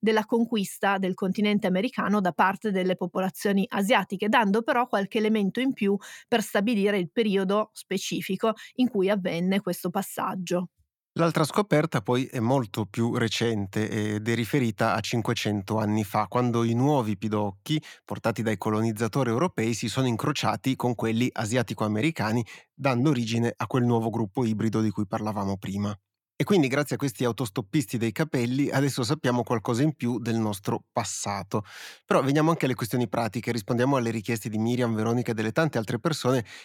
della conquista del continente americano da parte delle popolazioni asiatiche, dando però qualche elemento in più per stabilire il periodo specifico in cui avvenne questo passaggio. L'altra scoperta poi è molto più recente ed è riferita a 500 anni fa, quando i nuovi Pidocchi portati dai colonizzatori europei si sono incrociati con quelli asiatico-americani dando origine a quel nuovo gruppo ibrido di cui parlavamo prima. E quindi grazie a questi autostoppisti dei capelli adesso sappiamo qualcosa in più del nostro passato. Però veniamo anche alle questioni pratiche, rispondiamo alle richieste di Miriam, Veronica e delle tante altre persone